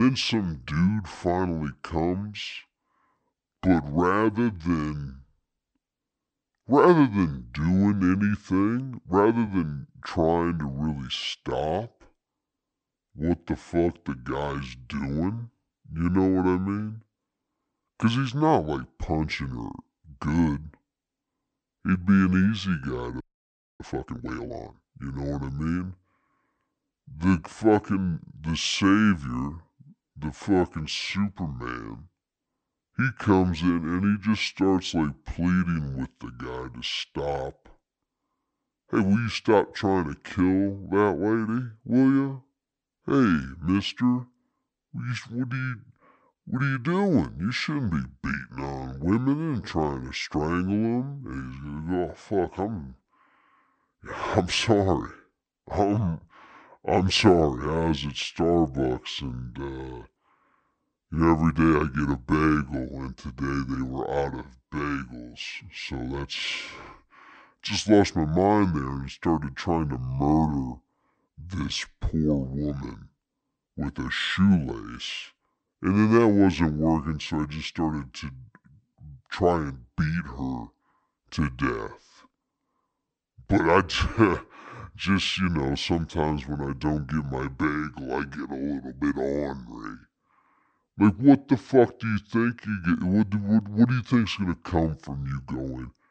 some dude finally comes. But rather than rather than doing anything, rather than trying to really stop what the fuck the guy's doing. You know what I mean? Because he's not like punching her good. He'd be an easy guy to fucking wail on. You know what I mean? The fucking the savior, the fucking Superman, he comes in and he just starts like pleading with the guy to stop hey, will you stop trying to kill that lady? will you? hey, mister, what are you, what are you doing? you shouldn't be beating on women and trying to strangle them. and he's going to go, oh, fuck, i'm, I'm sorry. I'm, I'm sorry. i was at starbucks and uh, you know, every day i get a bagel and today they were out of bagels. so that's just lost my mind there and started trying to murder this poor woman with a shoelace. and then that wasn't working, so i just started to try and beat her to death. But I just, you know, sometimes when I don't get my bagel, I get a little bit angry. Like, what the fuck do you think you get? What, what, what do you think is going to come from you going,